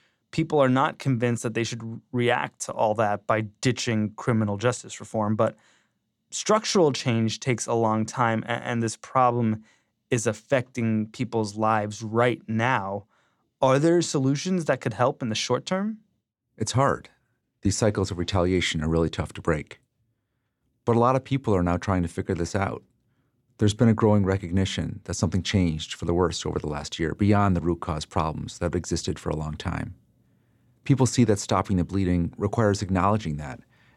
People are not convinced that they should react to all that by ditching criminal justice reform, but structural change takes a long time and this problem is affecting people's lives right now. Are there solutions that could help in the short term? It's hard. These cycles of retaliation are really tough to break. But a lot of people are now trying to figure this out. There's been a growing recognition that something changed for the worst over the last year beyond the root cause problems that have existed for a long time. People see that stopping the bleeding requires acknowledging that